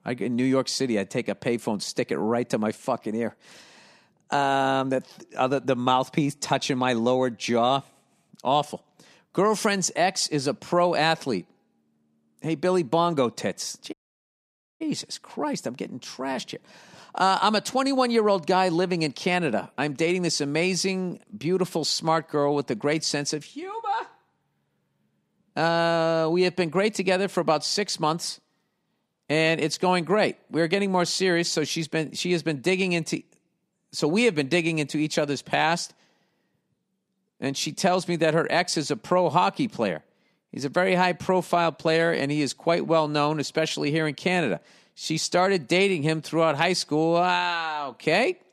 I in New York City. I would take a payphone, stick it right to my fucking ear. Um, that, other, the mouthpiece touching my lower jaw. Awful. Girlfriend's ex is a pro athlete. Hey, Billy Bongo Tits! Jesus Christ, I'm getting trashed here. Uh, I'm a 21 year old guy living in Canada. I'm dating this amazing, beautiful, smart girl with a great sense of humor. Uh, we have been great together for about six months, and it's going great. We're getting more serious, so she's been she has been digging into, so we have been digging into each other's past, and she tells me that her ex is a pro hockey player. He's a very high-profile player, and he is quite well-known, especially here in Canada. She started dating him throughout high school. Ah, okay.